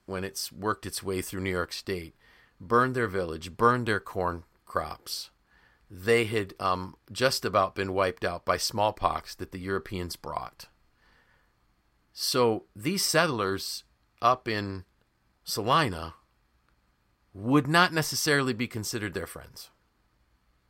when it's worked its way through New York State, burned their village, burned their corn crops. They had um, just about been wiped out by smallpox that the Europeans brought. So these settlers up in Salina. Would not necessarily be considered their friends.